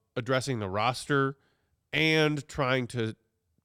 Addressing the roster and trying to